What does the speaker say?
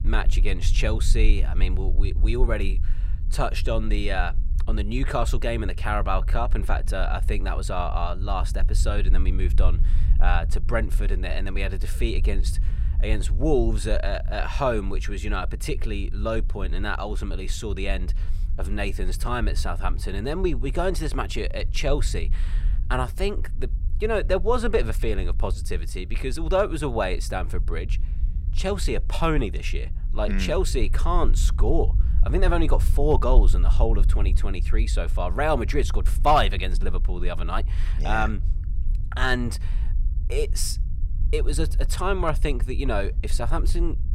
match against Chelsea. I mean, we, we already touched on the uh, on the Newcastle game and the Carabao Cup. In fact, uh, I think that was our, our last episode. And then we moved on uh, to Brentford, and, the, and then we had a defeat against against Wolves at, at home, which was, you know, a particularly low point. And that ultimately saw the end of Nathan's time at Southampton. And then we, we go into this match at Chelsea, and I think the you know, there was a bit of a feeling of positivity because although it was away at Stamford Bridge, Chelsea a pony this year. Like mm. Chelsea can't score. I think they've only got four goals in the whole of 2023 so far. Real Madrid scored five against Liverpool the other night, yeah. um, and it's it was a, a time where I think that you know, if Southampton